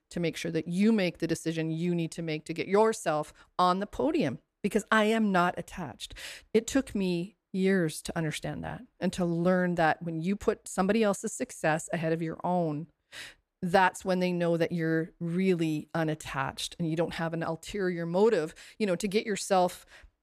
to make sure that you make the decision you need to make to get yourself on the podium because I am not attached. It took me years to understand that and to learn that when you put somebody else's success ahead of your own, that's when they know that you're really unattached and you don't have an ulterior motive, you know, to get yourself,